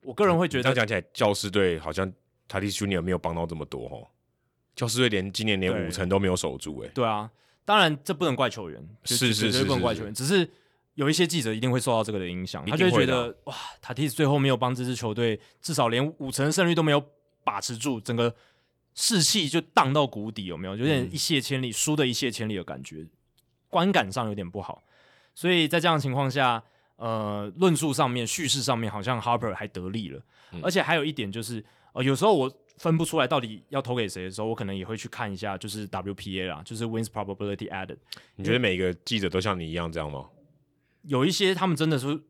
我个人会觉得、嗯，这样讲起来，教师队好像 Tate j u n 没有帮到这么多哦。教师队连今年连五成都没有守住，哎，对啊。当然，这不能怪球员，是是是，绝对不能怪球员。是是是是是只是有一些记者一定会受到这个的影响、啊，他就會觉得哇，塔蒂斯最后没有帮这支球队，至少连五成胜率都没有把持住，整个士气就荡到谷底，有没有？就有点一泻千里，输、嗯、的一泻千里的感觉，观感上有点不好。所以在这样的情况下，呃，论述上面、叙事上面，好像 Harper 还得力了、嗯。而且还有一点就是，呃，有时候我。分不出来到底要投给谁的时候，我可能也会去看一下，就是 WPA 啦，就是 Wins Probability Added。你觉得每个记者都像你一样这样吗？嗯、有一些他们真的是什